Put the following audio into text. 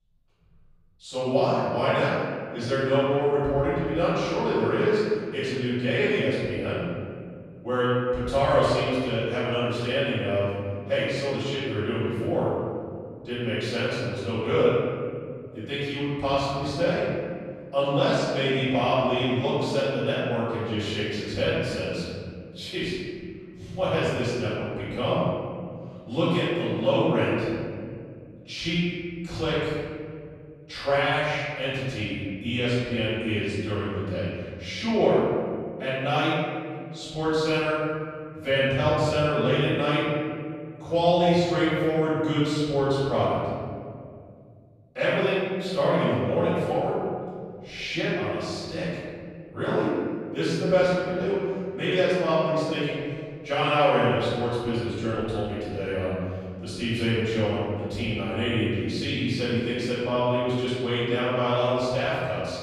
so why? Why now? Is there no more reporting to be done? Surely there is. It's a new day at ESPN where Pataro seems to have an understanding of, hey, some of the shit we were doing before didn't make sense and was no good. You'd think he would possibly stay. Unless maybe Bob Lee looks at the network and just shakes his head and says, jeez. What has this network become? Look at the low rent, cheap click, trash entity ESPN is during the day. Sure, at night, Sports Center, Van Pelt Center, late at night, quality, straightforward, good sports product. Everything starting in the morning forward, shit on a stick. Really? This is the best we can do? Maybe that's Bob Lee's thinking. John Ourand of Sports Business Journal told me today on the Steve Zabin show on the Team 980 in DC. He said he thinks that Bob Lee was just weighed down by a lot of the staff cuts